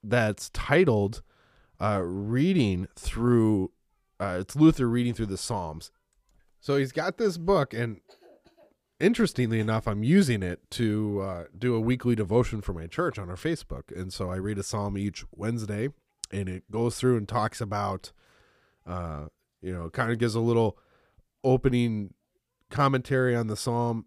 that's titled uh, Reading Through. Uh, it's Luther reading through the Psalms. So he's got this book and. Interestingly enough, I'm using it to uh, do a weekly devotion for my church on our Facebook. And so I read a psalm each Wednesday, and it goes through and talks about, uh, you know, kind of gives a little opening commentary on the psalm.